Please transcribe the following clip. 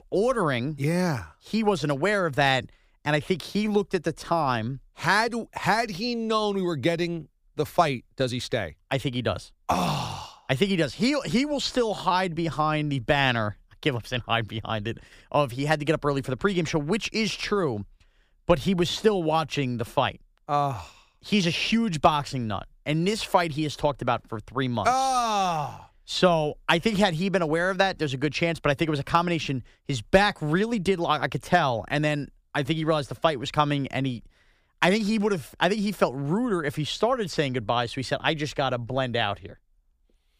ordering Yeah. He wasn't aware of that and I think he looked at the time had had he known we were getting the fight does he stay? I think he does. Oh. I think he does. He he will still hide behind the banner. I give up and hide behind it. Of he had to get up early for the pregame show which is true. But he was still watching the fight. Uh, He's a huge boxing nut, and this fight he has talked about for three months. Uh, so I think had he been aware of that, there's a good chance. But I think it was a combination. His back really did lock; I could tell. And then I think he realized the fight was coming, and he, I think he would have. I think he felt ruder if he started saying goodbye. So he said, "I just got to blend out here."